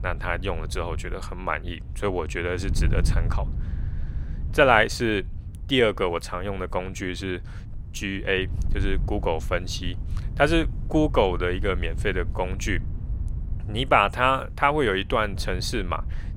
那他用了之后觉得很满意，所以我觉得是值得参考的。再来是第二个我常用的工具是 GA，就是 Google 分析，它是 Google 的一个免费的工具。你把它，它会有一段城市码